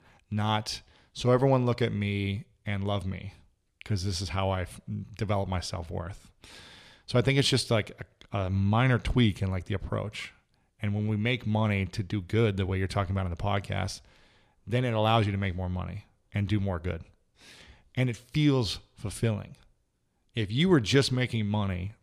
not so everyone look at me and love me because this is how i develop my self-worth so i think it's just like a, a minor tweak in like the approach and when we make money to do good the way you're talking about in the podcast then it allows you to make more money and do more good and it feels fulfilling if you were just making money